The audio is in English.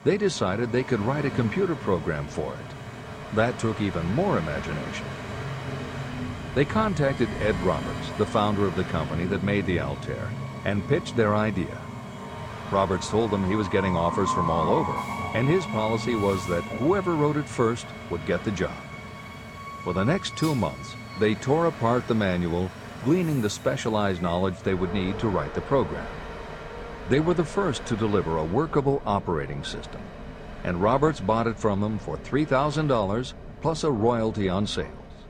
they decided they could write a computer program for it. That took even more imagination. They contacted Ed Roberts, the founder of the company that made the Altair, and pitched their idea. Roberts told them he was getting offers from all over, and his policy was that whoever wrote it first would get the job. For the next two months, they tore apart the manual, gleaning the specialized knowledge they would need to write the program. They were the first to deliver a workable operating system. And Roberts bought it from them for $3,000 plus a royalty on sales.